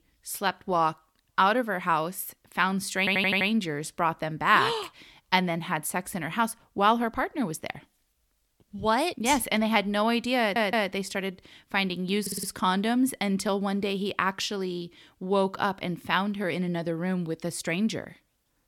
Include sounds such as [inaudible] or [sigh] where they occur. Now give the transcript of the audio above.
slept walked out of her house found strangers brought them back [gasps] and then had sex in her house while her partner was there what? Yes, and they had no idea. They started finding used condoms until one day he actually woke up and found her in another room with a stranger